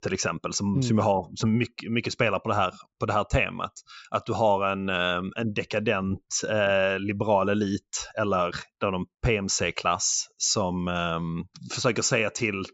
till exempel, som, mm. som, vi har, som mycket, mycket spelar på det, här, på det här temat. Att du har en, en dekadent eh, liberal elit eller PMC-klass som eh, försöker säga till,